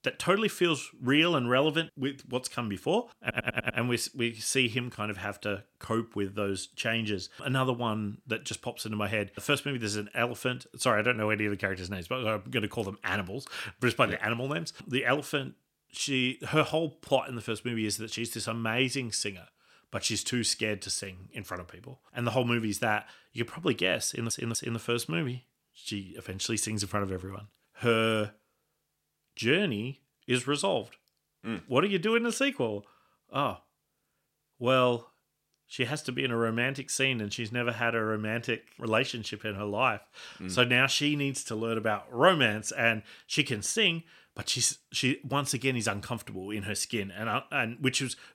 That totally feels real and relevant with what's come before, and we, we see him kind of have to cope with those changes. Another one that just pops into my head: the first movie. There's an elephant. Sorry, I don't know any of the characters' names, but I'm going to call them animals, just by the animal names. The elephant. She her whole plot in the first movie is that she's this amazing singer, but she's too scared to sing in front of people. And the whole movie is that you can probably guess in the first movie she eventually sings in front of everyone. Her journey is resolved. Mm. What are do you doing in the sequel? Oh. Well, she has to be in a romantic scene and she's never had a romantic relationship in her life. Mm. So now she needs to learn about romance and she can sing, but she's she once again is uncomfortable in her skin and and, and which was